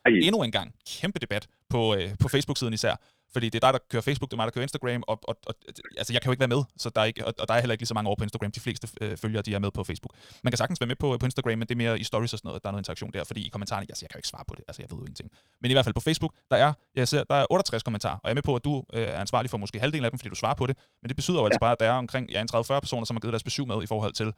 endnu en gang kæmpe debat på, øh, på Facebook-siden især, fordi det er dig, der kører Facebook, det er mig, der kører Instagram, og, og, og altså, jeg kan jo ikke være med, så der er ikke, og, og der er heller ikke lige så mange over på Instagram. De fleste øh, følgere, de er med på Facebook. Man kan sagtens være med på på Instagram, men det er mere i stories og sådan noget, at der er noget interaktion der, fordi i kommentarerne, altså, jeg kan jo ikke svare på det, altså jeg ved jo ingenting. Men i hvert fald på Facebook, der er, jeg ser, der er 68 kommentarer. Og jeg er med på, at du øh, er ansvarlig for måske halvdelen af dem, fordi du svarer på det. Men det betyder jo ja. altså bare, at der er omkring ja, 30 40 personer, som har givet deres besym med i forhold til,